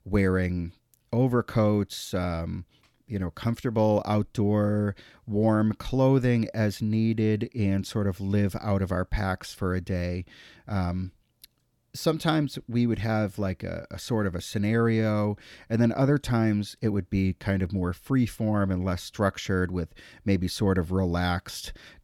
wearing overcoats um you know comfortable outdoor warm clothing as needed and sort of live out of our packs for a day um, sometimes we would have like a, a sort of a scenario and then other times it would be kind of more free form and less structured with maybe sort of relaxed